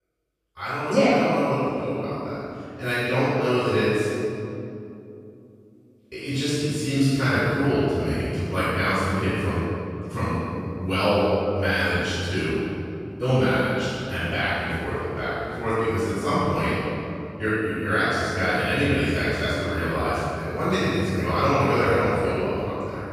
I don't know yeah. I don't know what to do about that. And I don't know that it's it just it seems kind of cruel to me to like bounce the kid from from well managed to ill managed and back and forth and back and forth because at some point your your ex has got and anybody's ex has to realize that one day the kid's gonna go, I don't want to go there, I don't feel well when I'm there.